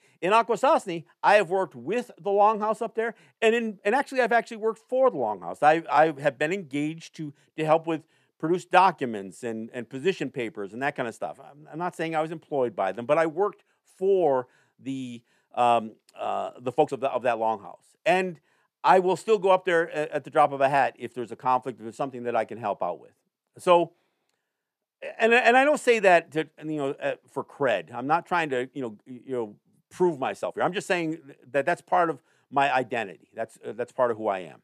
In Aquasasni, I have worked with the Longhouse up there, and in, and actually, I've actually worked for the Longhouse. I, I have been engaged to to help with produce documents and, and position papers and that kind of stuff. I'm, I'm not saying I was employed by them, but I worked for the um, uh, the folks of, the, of that Longhouse. And I will still go up there at, at the drop of a hat if there's a conflict if there's something that I can help out with. So and and i don't say that to you know for cred i'm not trying to you know you know prove myself here i'm just saying that that's part of my identity that's uh, that's part of who i am